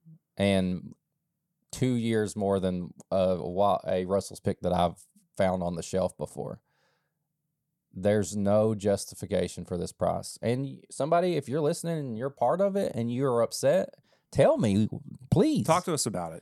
and two years more than a, a, a Russell's pick that I've found on the shelf before. There's no justification for this price. And somebody, if you're listening and you're part of it and you're upset, tell me, please. Talk to us about